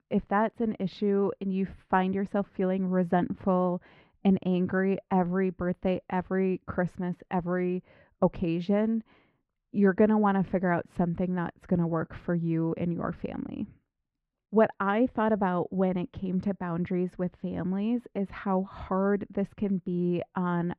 if that's an issue and you find yourself feeling resentful and angry every birthday, every Christmas, every occasion, you're gonna wanna figure out something that's gonna work for you and your family. What I thought about when it came to boundaries with families is how hard this can be on